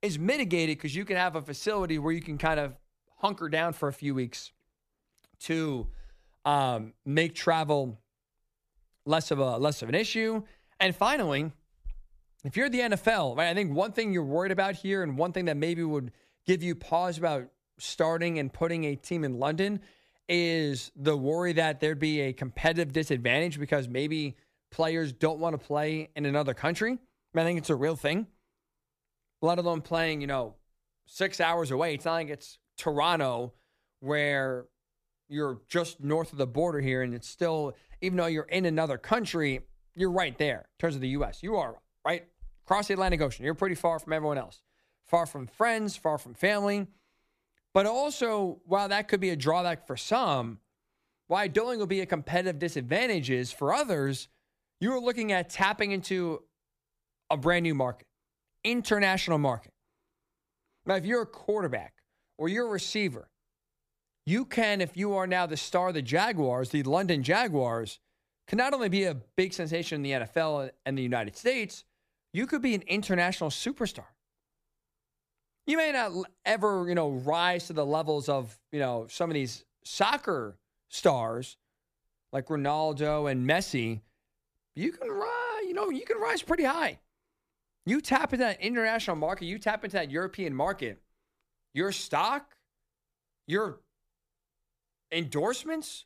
is mitigated because you can have a facility where you can kind of hunker down for a few weeks to um, make travel less of a less of an issue. And finally, if you're at the NFL, right, I think one thing you're worried about here, and one thing that maybe would give you pause about starting and putting a team in London, is the worry that there'd be a competitive disadvantage because maybe. Players don't want to play in another country. I, mean, I think it's a real thing. A lot of them playing, you know, six hours away. It's not like it's Toronto, where you're just north of the border here and it's still, even though you're in another country, you're right there in terms of the US. You are right across the Atlantic Ocean. You're pretty far from everyone else. Far from friends, far from family. But also, while that could be a drawback for some, why doing will be a competitive disadvantage is for others you are looking at tapping into a brand new market international market now if you're a quarterback or you're a receiver you can if you are now the star of the jaguars the london jaguars can not only be a big sensation in the nfl and the united states you could be an international superstar you may not ever you know rise to the levels of you know some of these soccer stars like ronaldo and messi you can rise, you know, you can rise pretty high. You tap into that international market, you tap into that European market, your stock, your endorsements